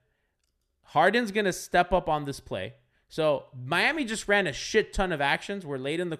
Harden's gonna step up on this play. So Miami just ran a shit ton of actions. We're late in the